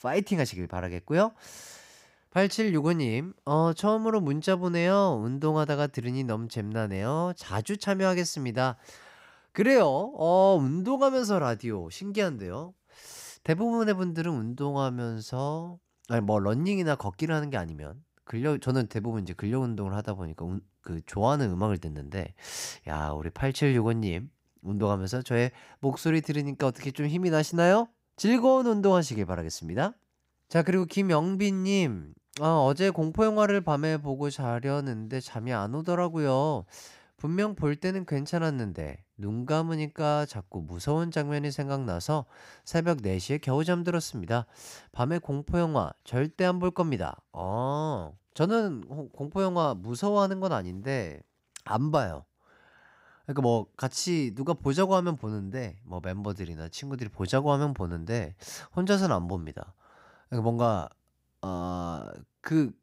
파이팅 하시길 바라겠고요. 8765님, 어, 처음으로 문자 보내요 운동하다가 들으니 너무 잼나네요. 자주 참여하겠습니다. 그래요, 어, 운동하면서 라디오, 신기한데요? 대부분의 분들은 운동하면서, 아니, 뭐, 런닝이나 걷기를 하는 게 아니면, 근력, 저는 대부분 이제 근력 운동을 하다 보니까, 운, 그, 좋아하는 음악을 듣는데, 야, 우리 8765님, 운동하면서 저의 목소리 들으니까 어떻게 좀 힘이 나시나요? 즐거운 운동하시길 바라겠습니다. 자, 그리고 김영빈님, 아, 어제 공포영화를 밤에 보고 자려는데 잠이 안 오더라고요. 분명 볼 때는 괜찮았는데, 눈 감으니까 자꾸 무서운 장면이 생각나서 새벽 4시에 겨우 잠들었습니다. 밤에 공포영화 절대 안볼 겁니다. 어, 아, 저는 공포영화 무서워하는 건 아닌데, 안 봐요. 그러니까 뭐, 같이 누가 보자고 하면 보는데, 뭐 멤버들이나 친구들이 보자고 하면 보는데, 혼자서는 안 봅니다. 그러니까 뭔가, 어... 그,